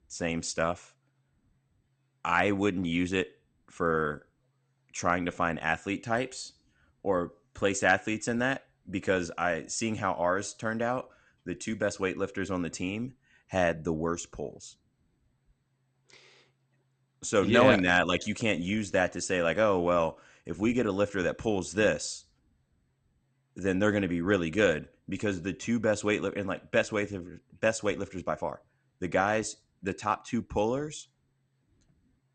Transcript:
same stuff, I wouldn't use it for trying to find athlete types or place athletes in that because I seeing how ours turned out, the two best weightlifters on the team had the worst pulls. So yeah. knowing that, like you can't use that to say like, oh well, if we get a lifter that pulls this. Then they're going to be really good because the two best weight lif- and like best weight lif- best weightlifters by far, the guys, the top two pullers,